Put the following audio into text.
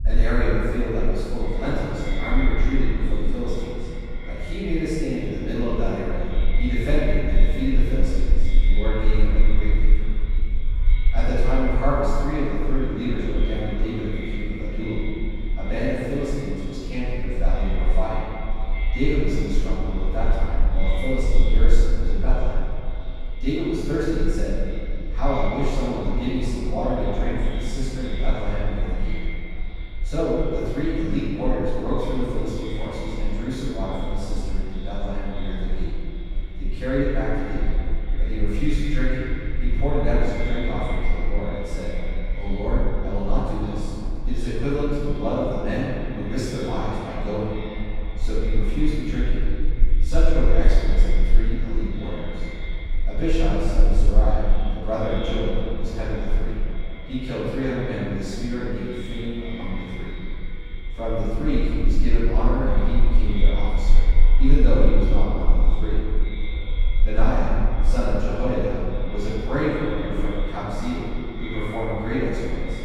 an area of a field that was full of lentils, the army retreated before the Philistines. But he made a stand in the middle of that area. He defended it and defeated the Philistines. The Lord gave him a great victory. At the time of harvest, three of the thirty leaders went down to David at the cave of Adullam. A band of Philistines was camped in the valley of Rephaim. David was in the stronghold at that time, while a Philistine garrison was in Bethlehem. David was thirsty and said, how I wish someone would give me some water to drink from the cistern in Bethlehem near the gate. So the three elite warriors broke through the Philistine forces and drew some water from the cistern in Bethlehem near the gate. They carried it back to David, but he refused to drink it. He poured it out as a drink offering to the Lord and said, O Lord, I will not do this. It is equivalent to the blood of the men who risked their lives by going. So he refused to drink it. Such were the exploits of the three elite warriors. Abishai, son of Zeruiah, the brother of Job, was head of the three. He killed 300 men with his spear and gained fame among the three. From the three he was given honor and he became their officer, even though he was not one of the three. Benaiah, son of Jehoiada, was a brave warrior from Kabzil who performed great exploits.